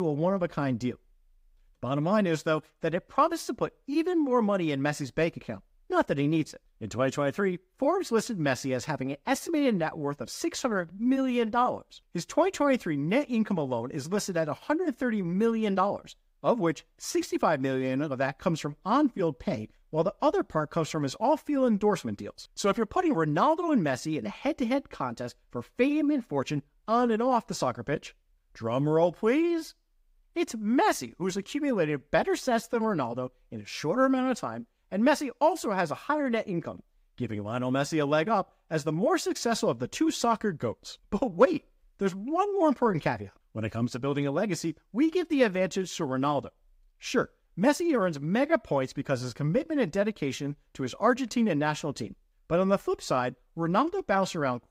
a one-of-a-kind deal. Bottom line is, though, that it promises to put even more money in Messi's bank account. Not that he needs it. In 2023, Forbes listed Messi as having an estimated net worth of $600 million. His 2023 net income alone is listed at $130 million, of which $65 million of that comes from on field pay, while the other part comes from his off field endorsement deals. So if you're putting Ronaldo and Messi in a head to head contest for fame and fortune on and off the soccer pitch, drum roll, please. It's Messi who's accumulated better sets than Ronaldo in a shorter amount of time. And Messi also has a higher net income, giving Lionel Messi a leg up as the more successful of the two soccer goats. But wait, there's one more important caveat. When it comes to building a legacy, we give the advantage to Ronaldo. Sure, Messi earns mega points because of his commitment and dedication to his Argentina national team. But on the flip side, Ronaldo bounced around